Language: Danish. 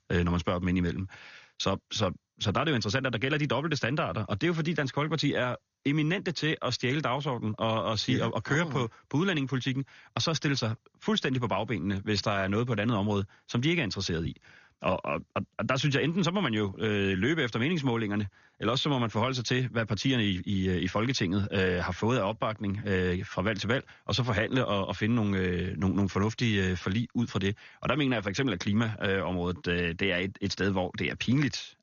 øh, når man spørger dem ind imellem. Så, så, så der er det jo interessant, at der gælder de dobbelte standarder, og det er jo fordi Dansk Folkeparti er eminente til at stjæle dagsordenen, og og sige, ja. at, at køre på, på udlændingepolitikken, og så stille sig fuldstændig på bagbenene, hvis der er noget på et andet område, som de ikke er interesseret i. Og, og, og der synes jeg, enten så må man jo øh, løbe efter meningsmålingerne, eller også så må man forholde sig til, hvad partierne i, i, i Folketinget øh, har fået af opbakning øh, fra valg til valg, og så forhandle og, og finde nogle, øh, nogle, nogle fornuftige øh, forlig ud fra det. Og der mener jeg for eksempel, at klimaområdet øh, øh, er et, et sted, hvor det er pinligt,